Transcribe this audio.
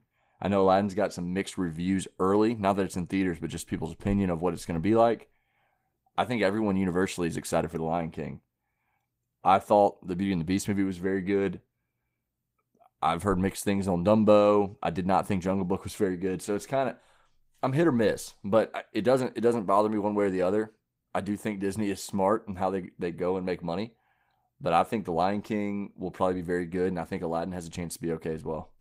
I know Aladdin's got some mixed reviews early, not that it's in theaters, but just people's opinion of what it's going to be like. I think everyone universally is excited for the Lion King. I thought the Beauty and the Beast movie was very good. I've heard mixed things on Dumbo. I did not think Jungle Book was very good, so it's kind of I'm hit or miss, but it doesn't it doesn't bother me one way or the other. I do think Disney is smart in how they, they go and make money. But I think the Lion King will probably be very good and I think Aladdin has a chance to be okay as well.